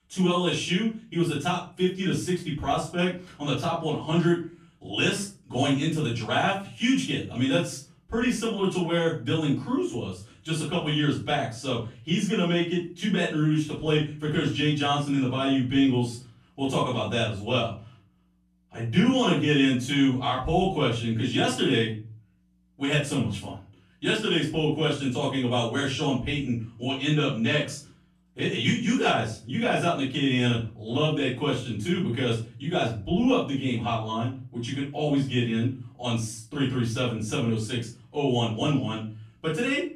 to LSU. He was a top 50 to 60 prospect on the top 100 list going into the draft. Huge get. I mean, that's pretty similar to where Dylan Cruz was just a couple years back. So he's going to make it to Baton Rouge to play for Coach Jay Johnson in the Bayou Bengals. We'll talk about that as well. I do want to get into our poll question because yesterday we had so much fun. Yesterday's poll question talking about where Sean Payton will end up next. Hey, you, you guys, you guys out in the Kidiana, love that question too because you guys blew up the game hotline, which you could always get in on 337 706 0111. But today,